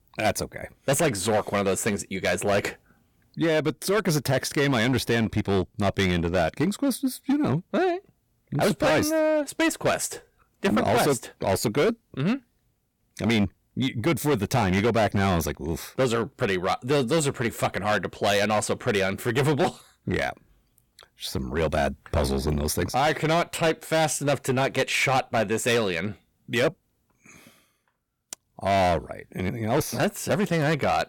That's okay. That's like Zork. One of those things that you guys like. Yeah, but Zork is a text game. I understand people not being into that. King's Quest is, you know, all right. I'm I was surprised. playing uh, Space Quest. Different also, quest. Also good. mm Hmm. I mean, good for the time. You go back now, it's was like, oof. Those are pretty rough. Ru- those, those are pretty fucking hard to play, and also pretty unforgivable. Yeah, some real bad puzzles in those things. I cannot type fast enough to not get shot by this alien. Yep. All right. Anything else? That's everything I